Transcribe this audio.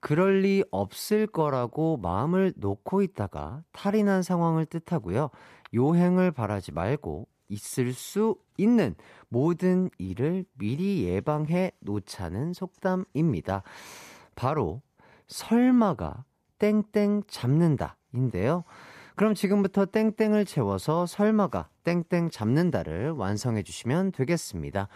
그럴 리 없을 거라고 마음을 놓고 있다가 탈이 난 상황을 뜻하고요. 요행을 바라지 말고 있을 수 있는 모든 일을 미리 예방해 놓자는 속담입니다. 바로 설마가 땡땡 잡는다인데요. 그럼 지금부터 땡땡을 채워서 설마가 땡땡 잡는다를 완성해 주시면 되겠습니다.